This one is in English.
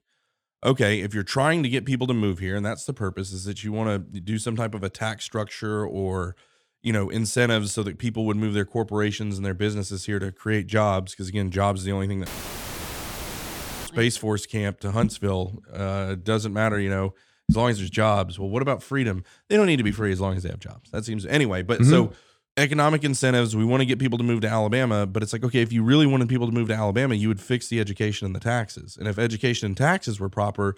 Okay, if you're trying to get people to move here, and that's the purpose, is that you want to do some type of a tax structure or, you know, incentives so that people would move their corporations and their businesses here to create jobs. Cause again, jobs, is the only thing that space force camp to huntsville uh, doesn't matter you know as long as there's jobs well what about freedom they don't need to be free as long as they have jobs that seems anyway but mm-hmm. so economic incentives we want to get people to move to alabama but it's like okay if you really wanted people to move to alabama you would fix the education and the taxes and if education and taxes were proper